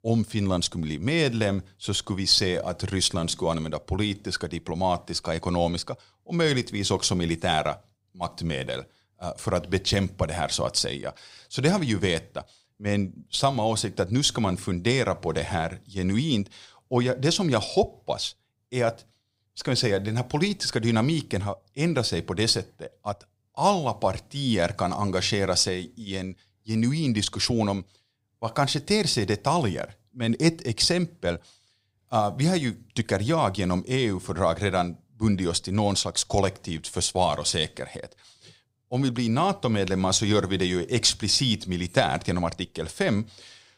om Finland skulle bli medlem så skulle vi se att Ryssland skulle använda politiska, diplomatiska, ekonomiska och möjligtvis också militära maktmedel för att bekämpa det här så att säga. Så det har vi ju veta. Men samma åsikt att nu ska man fundera på det här genuint och det som jag hoppas är att Ska jag säga, den här politiska dynamiken har ändrat sig på det sättet att alla partier kan engagera sig i en genuin diskussion om vad kanske ter sig detaljer. Men ett exempel. Vi har ju, tycker jag, genom EU-fördrag redan bundit oss till någon slags kollektivt försvar och säkerhet. Om vi blir NATO-medlemmar så gör vi det ju explicit militärt genom artikel 5.